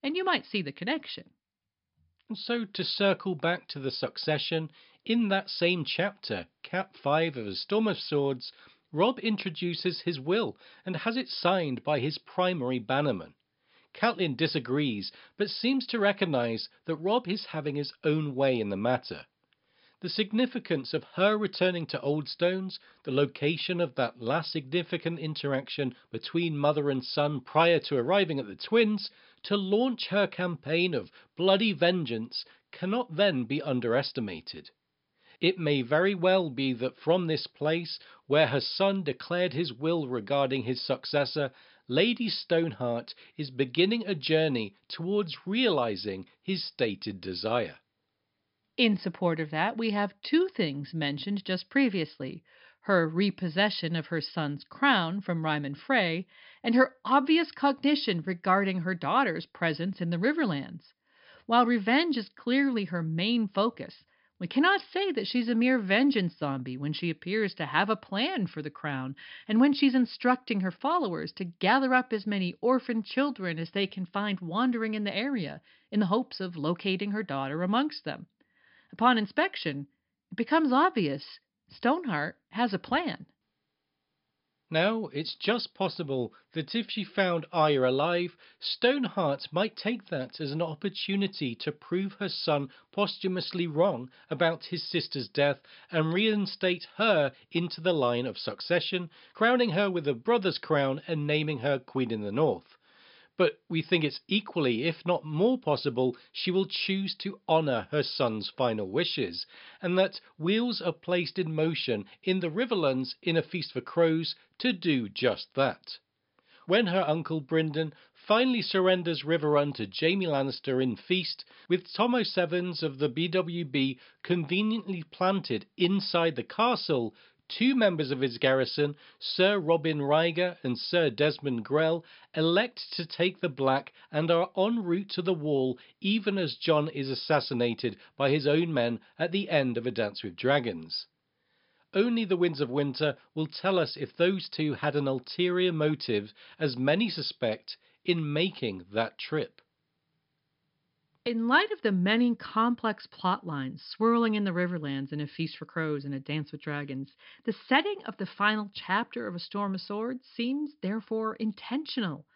and you might see the connection. And so, to circle back to the succession, in that same chapter, Cap 5 of A Storm of Swords, Rob introduces his will and has it signed by his primary bannerman. Catelyn disagrees, but seems to recognize that Rob is having his own way in the matter. The significance of her returning to Old Stones, the location of that last significant interaction between mother and son prior to arriving at the Twins, to launch her campaign of bloody vengeance cannot then be underestimated. It may very well be that from this place, where her son declared his will regarding his successor, Lady Stoneheart is beginning a journey towards realising his stated desire. In support of that, we have two things mentioned just previously her repossession of her son's crown from Ryman Frey, and her obvious cognition regarding her daughter's presence in the Riverlands. While revenge is clearly her main focus, we cannot say that she's a mere vengeance zombie when she appears to have a plan for the crown and when she's instructing her followers to gather up as many orphan children as they can find wandering in the area in the hopes of locating her daughter amongst them. Upon inspection, it becomes obvious Stoneheart has a plan. Now, it's just possible that if she found Aya alive, Stoneheart might take that as an opportunity to prove her son posthumously wrong about his sister's death and reinstate her into the line of succession, crowning her with a brother's crown and naming her Queen in the North but we think it's equally, if not more possible, she will choose to honour her son's final wishes, and that wheels are placed in motion in the Riverlands in A Feast for Crows to do just that. When her uncle, Brynden, finally surrenders Riverrun to Jamie Lannister in Feast, with Tom O'Sevans of the BWB conveniently planted inside the castle, two members of his garrison sir robin ryger and sir desmond grell elect to take the black and are en route to the wall even as john is assassinated by his own men at the end of a dance with dragons only the winds of winter will tell us if those two had an ulterior motive as many suspect in making that trip in light of the many complex plot lines swirling in the riverlands in A Feast for Crows and A Dance with Dragons, the setting of the final chapter of A Storm of Swords seems therefore intentional.